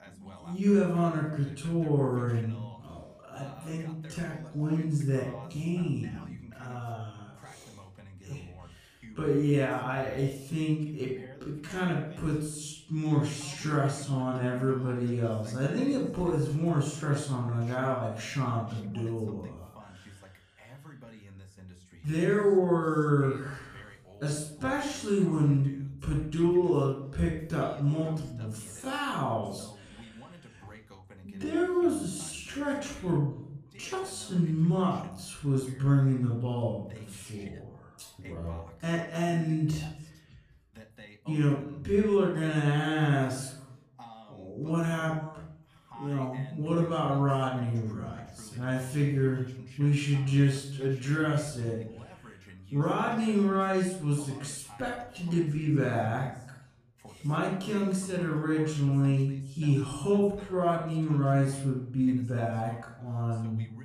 you have Honor Couture and I think Tech wins that game. Uh, but yeah, I, I think it, it kind of puts more stress on everybody else. I think it puts more stress on a guy like Sean Padua. There were especially when padula picked up multiple fouls there was a stretch where justin mutz was bringing the ball up the floor right and, and you know people are going to ask what hap- you know what about rodney rice and i figure we should just address it rodney rice was expected to be back mike young said originally he hoped rodney rice would be back on